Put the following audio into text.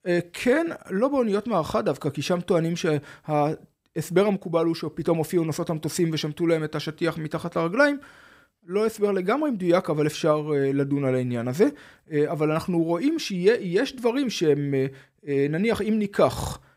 לא באוניות מערכה דווקא, כי שם טוענים שההסבר המקובל הוא שפתאום הופיעו נוסעות המטוסים ושמטו להם את השטיח מתחת לרגליים. לא הסבר לגמרי מדויק, אבל אפשר לדון על העניין הזה. אבל אנחנו רואים שיש דברים שהם, נניח, אם ניקח